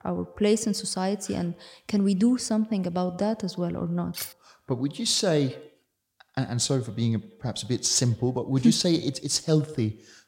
our place in society, and can we do something about that as well, or not? But would you say, and, and sorry for being a, perhaps a bit simple, but would you say it, it's healthy